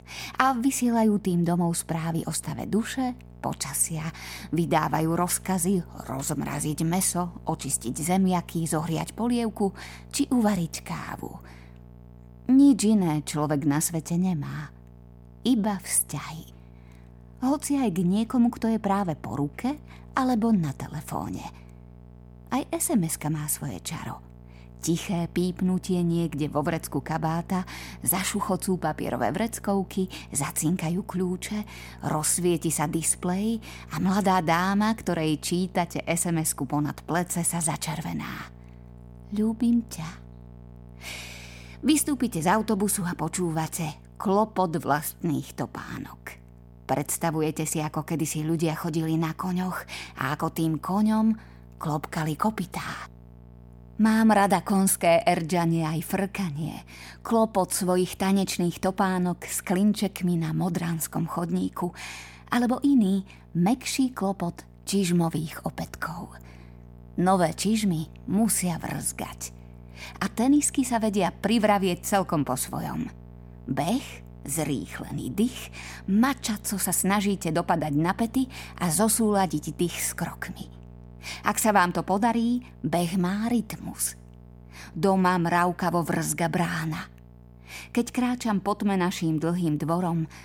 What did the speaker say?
A vysielajú tým domov správy o stave duše, počasia, vydávajú rozkazy, rozmraziť meso, očistiť zemiaky, zohriať polievku či uvariť kávu. Nič iné človek na svete nemá. Iba vzťahy. Hoci aj k niekomu, kto je práve po ruke alebo na telefóne. Aj SMS-ka má svoje čaro. Tiché pípnutie niekde vo vrecku kabáta, zašuchocú papierové vreckovky, zacinkajú kľúče, rozsvieti sa displej a mladá dáma, ktorej čítate SMS-ku ponad plece, sa začervená. Ľúbim ťa. Vystúpite z autobusu a počúvate klopot vlastných topánok. Predstavujete si, ako kedysi ľudia chodili na koňoch a ako tým koňom klopkali kopytá. Mám rada konské eržanie aj frkanie, klopot svojich tanečných topánok s klinčekmi na modránskom chodníku alebo iný, mekší klopot čižmových opetkov. Nové čižmy musia vrzgať. A tenisky sa vedia privravieť celkom po svojom. Beh, zrýchlený dých, mačaco sa snažíte dopadať na pety a zosúľadiť dých s krokmi. Ak sa vám to podarí, beh má rytmus. Doma mravka vo vrzga brána. Keď kráčam po tme našim dlhým dvorom,